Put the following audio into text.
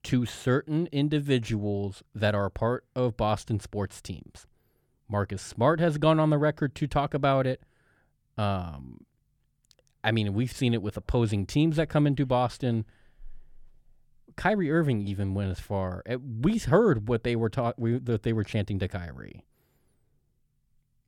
to certain individuals that are part of Boston sports teams. Marcus Smart has gone on the record to talk about it. Um, I mean, we've seen it with opposing teams that come into Boston. Kyrie Irving even went as far. We heard what they were ta- we, that They were chanting to Kyrie.